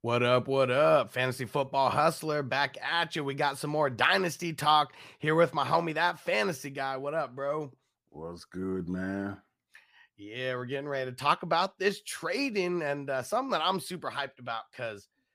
what up what up fantasy football hustler back at you we got some more dynasty talk here with my homie that fantasy guy what up bro what's good man yeah, we're getting ready to talk about this trading and uh, something that I'm super hyped about because